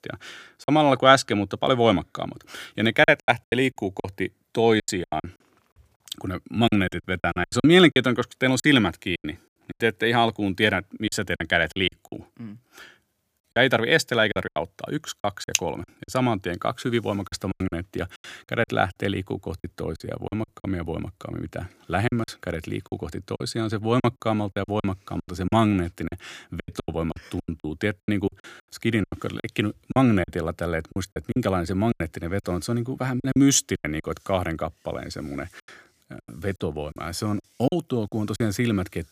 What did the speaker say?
Samalla kuin äsken, mutta paljon voimakkaammat. Ja ne kädet lähtee liikkuu kohti toisiaan, kun ne magneetit vetää näin. Se on mielenkiintoinen, koska teillä on silmät kiinni. Niin te ette ihan alkuun tiedä, missä teidän kädet liikkuu. Mm. Ja ei tarvii estellä eikä tarvi auttaa. Yksi, kaksi ja kolme. Ja saman tien kaksi hyvin voimakasta magneettia. Kädet lähtee liikkuu kohti toisia voimakkaammin ja voimakkaammin. Mitä lähemmäs kädet liikkuu kohti toisiaan, se voimakkaammalta ja voimakkaammalta se magneettinen vetovoima tuntuu. Tiedätte, niin kuin magneetilla tälleen, että muistatte, että minkälainen se magneettinen veto on. Se on niin kuin vähän niin mystinen, niin kuin, että kahden kappaleen semmoinen... Vetovoimaa. Se on outoa, kun on tosiaan silmätkin